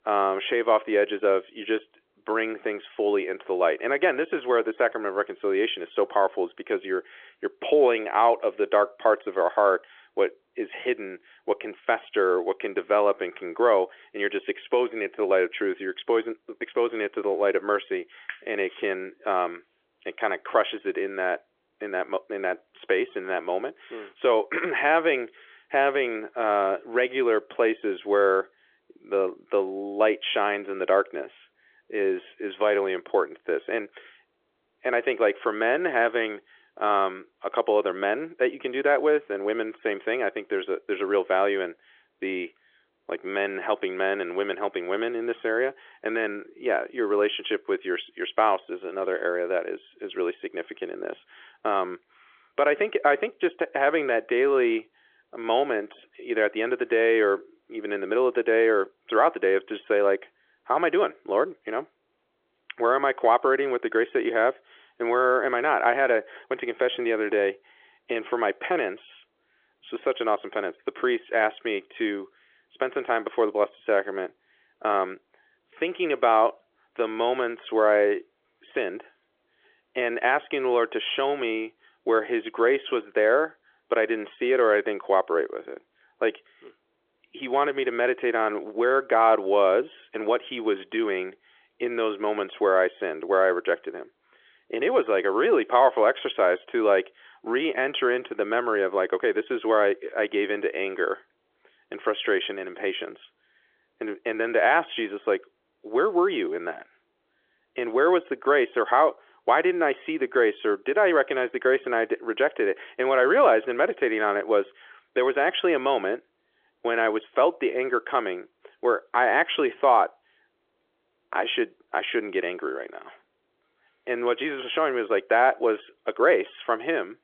Um, shave off the edges of you. Just bring things fully into the light. And again, this is where the sacrament of reconciliation is so powerful. Is because you're you're pulling out of the dark parts of our heart what is hidden, what can fester, what can develop and can grow. And you're just exposing it to the light of truth. You're exposing exposing it to the light of mercy. And it can um, it kind of crushes it in that in that mo- in that space in that moment. Mm. So having having uh regular places where the the light shines in the darkness is is vitally important to this and and i think like for men having um, a couple other men that you can do that with and women same thing i think there's a there's a real value in the like men helping men and women helping women in this area and then yeah your relationship with your your spouse is another area that is is really significant in this um, but i think i think just having that daily moment either at the end of the day or even in the middle of the day or throughout the day, of just say, like, how am I doing, Lord? You know? Where am I cooperating with the grace that you have? And where am I not? I had a went to confession the other day and for my penance, this was such an awesome penance. The priest asked me to spend some time before the Blessed Sacrament, um, thinking about the moments where I sinned and asking the Lord to show me where his grace was there, but I didn't see it or I didn't cooperate with it. Like hmm. He wanted me to meditate on where God was and what he was doing in those moments where I sinned, where I rejected him. And it was like a really powerful exercise to like re-enter into the memory of like okay, this is where I I gave into anger, and frustration and impatience. And and then to ask Jesus like where were you in that? And where was the grace or how why didn't I see the grace or did I recognize the grace and I rejected it? And what I realized in meditating on it was there was actually a moment when i was felt the anger coming where i actually thought i should i shouldn't get angry right now and what jesus was showing me was like that was a grace from him